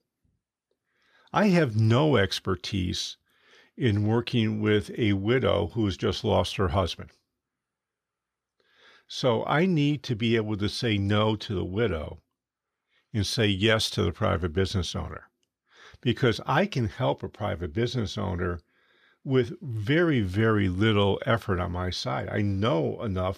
I have no expertise in working with a widow who has just lost her husband. So I need to be able to say no to the widow and say yes to the private business owner because I can help a private business owner with very very little effort on my side i know